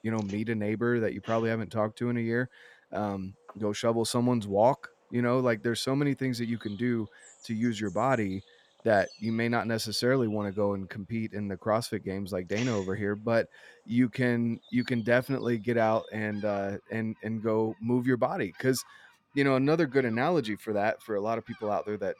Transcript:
you know, meet a neighbor that you probably haven't talked to in a year. Um, go shovel someone's walk you know like there's so many things that you can do to use your body that you may not necessarily want to go and compete in the crossfit games like dana over here but you can you can definitely get out and uh and and go move your body because you know another good analogy for that for a lot of people out there that